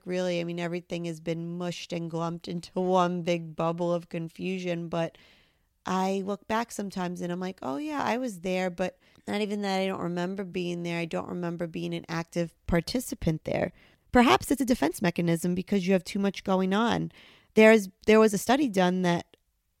really i mean everything has been mushed and glumped into one big bubble of confusion but I look back sometimes and I'm like, oh yeah, I was there, but not even that I don't remember being there. I don't remember being an active participant there. Perhaps it's a defense mechanism because you have too much going on. There is there was a study done that